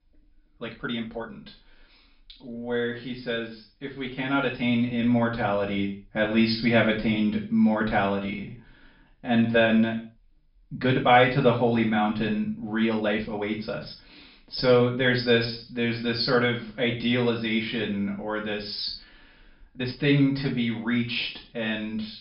like pretty important. Where he says, if we cannot attain immortality, at least we have attained mortality. And then goodbye to the holy mountain, real life awaits us. So there's this there's this sort of idealization or this this thing to be reached and